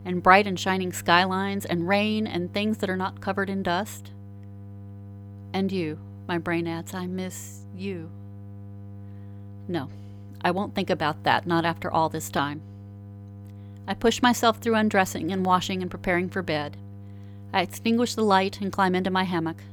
and bright and shining skylines, and rain, and things that are not covered in dust. And you, my brain adds, I miss you. No, I won't think about that, not after all this time. I push myself through undressing and washing and preparing for bed. I extinguish the light and climb into my hammock.